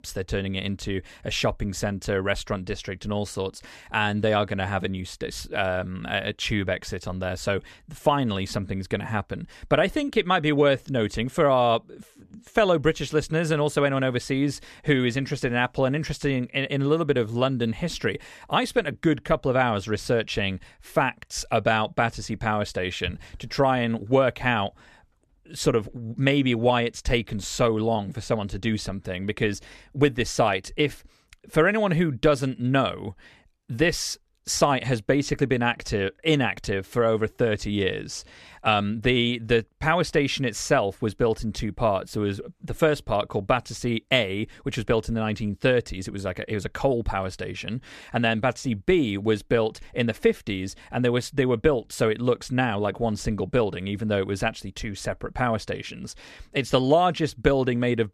They're turning it into a shopping centre, restaurant district, and all sorts. And they are going to have a new um, a tube exit on there. So, finally, something's going to happen. But I think it might be worth noting for our f- fellow British listeners and also anyone overseas who is interested in Apple and interested in, in a little bit of London history. I spent a good couple of hours researching facts about Battersea Power Station to try and work out sort of maybe why it's taken so long for someone to do something. Because with this site, if for anyone who doesn't know, this site has basically been active, inactive for over 30 years. Um, the, the power station itself was built in two parts It was the first part called Battersea A which was built in the 1930s it was, like a, it was a coal power station and then Battersea B was built in the 50s and was, they were built so it looks now like one single building even though it was actually two separate power stations it's the largest building made of